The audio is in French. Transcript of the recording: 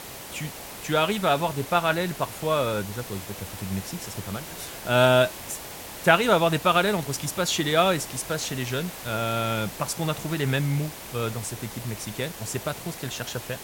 tu, tu arrives à avoir des parallèles parfois. Euh, déjà, il faudrait que je mette la photo du Mexique, ça serait pas mal. Euh, tu arrives à avoir des parallèles entre ce qui se passe chez les et ce qui se passe chez les jeunes, euh, parce qu'on a trouvé les mêmes mots euh, dans cette équipe mexicaine. On ne sait pas trop ce qu'elle cherche à faire.